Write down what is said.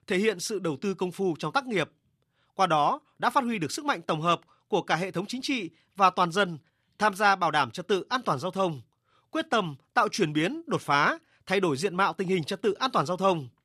thể hiện sự đầu tư công phu trong tác nghiệp. Qua đó đã phát huy được sức mạnh tổng hợp của cả hệ thống chính trị và toàn dân tham gia bảo đảm trật tự an toàn giao thông, quyết tâm tạo chuyển biến đột phá, thay đổi diện mạo tình hình trật tự an toàn giao thông.